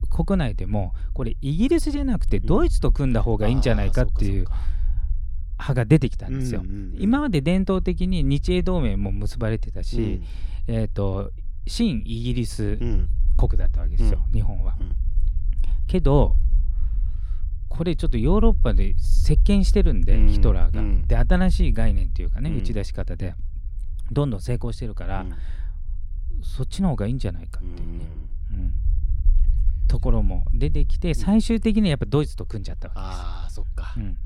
国内でもこれイギリスじゃなくてドイツと組んだ方がいいんじゃないかっていう派が出てきたんですよ。うんうんうん、今まで伝統的に日英同盟も結ばれてたし、うんえー、と新イギリス国だったわけですよ、うん、日本は。うん、けどこれちょっとヨーロッパで席巻してるんで、うん、ヒトラーが、うん、で新しい概念というかね、うん、打ち出し方で。どんどん成功してるから、うん、そっちのほうがいいんじゃないかっていうねう、うん、ところも出てきて最終的にやっぱりドイツと組んじゃったわけです、うん、ああそっか、うん